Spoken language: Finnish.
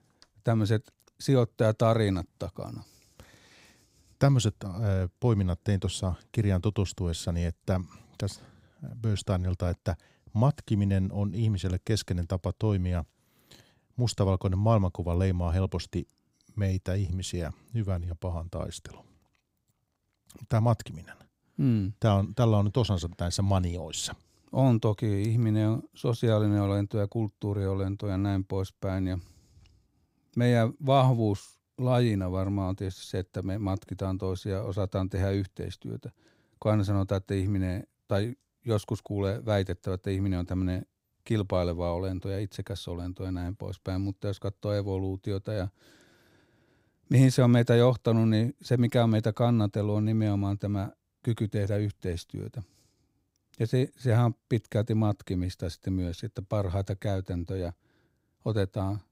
sijoittajatarinat takana. Tämmöiset poiminnat tein tuossa kirjan tutustuessani, että Böstanilta, että matkiminen on ihmiselle keskeinen tapa toimia. Mustavalkoinen maailmankuva leimaa helposti meitä ihmisiä hyvän ja pahan taistelun. Tämä matkiminen. Hmm. Tämä on, tällä on nyt osansa näissä manioissa. On toki. Ihminen on sosiaalinen olento ja kulttuuriolento ja näin poispäin. Ja meidän vahvuus lajina varmaan on tietysti se, että me matkitaan toisia osataan tehdä yhteistyötä. Kun aina sanotaan, että ihminen tai joskus kuulee väitettävä, että ihminen on tämmöinen kilpaileva olento ja itsekäs olento ja näin poispäin, mutta jos katsoo evoluutiota ja mihin se on meitä johtanut, niin se mikä on meitä kannatellut on nimenomaan tämä kyky tehdä yhteistyötä. Ja se, sehän on pitkälti matkimista sitten myös, että parhaita käytäntöjä otetaan,